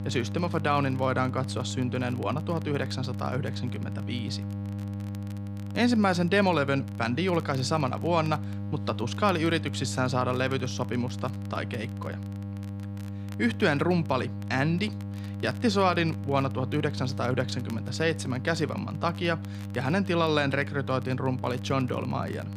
ja System of a Downin voidaan katsoa syntyneen vuonna 1995. Ensimmäisen demolevyn bandi julkaisi samana vuonna, mutta tuska oli yrityksissään saada levytyssopimusta tai keikkoja. Yhtyen rumpali Andy jätti Soadin vuonna 1997 käsivamman takia ja hänen tilalleen rekrytoitiin rumpali John Dolmayan.